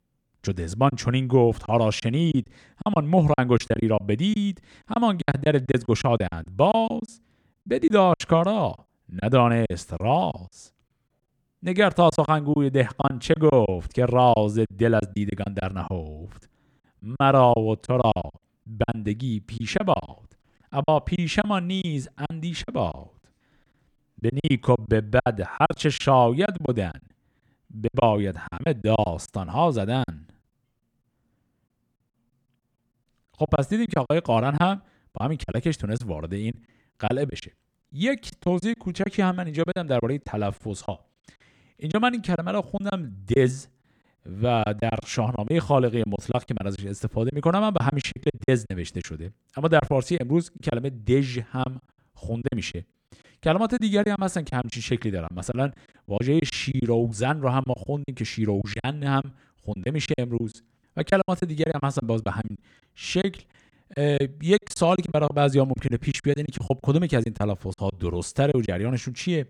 چو دزبان چونین گفت ها شنید همان مهر انگشتری را بدید همان گهدر در دز گشادند باز بدید آشکارا ندانست راز نگر تا سخنگوی دهقان چه گفت که راز دل از دیدگان در نهفت مرا و تو را بندگی پیشه باد ابا پیشه ما نیز اندیشه باد به نیک و به بد هرچه شاید بودن به باید همه داستان ها زدن خب پس دیدیم که آقای قارن هم با همین کلکش تونست وارد این قلعه بشه یک توضیح کوچکی هم من اینجا بدم درباره تلفظ ها اینجا من این کلمه رو خوندم دز و در شاهنامه خالقی مطلق که من ازش استفاده میکنم هم به همین شکل دز نوشته شده اما در فارسی امروز کلمه دژ هم خونده میشه کلمات دیگری هم هستن که همچین شکلی دارن مثلا واژه شیروزن رو هم ما خوندیم که شیروژن هم خونده میشه امروز و کلمات دیگری هم هستن باز به همین شکل یک سالی که برای بعضی ها ممکنه پیش بیاد اینه که خب کدومی که از این تلفظ ها و جریانشون چیه